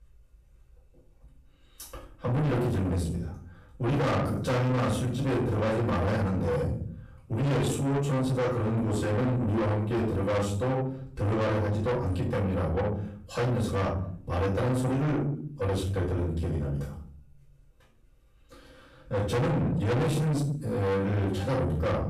한 분이 이렇게 질문했습니다. 우리가 극장이나 술집에 들어가지 말아야 하는데 우리의 수호 천사가 그런 곳에는 우리와 함께 들어갈 수도 들어가려 하지도 않기 때문이라고 화인 여사가 말했다는 소리를 어렸을 때 들은 기억이 납니다. 저는 예언의 신을 찾아보니까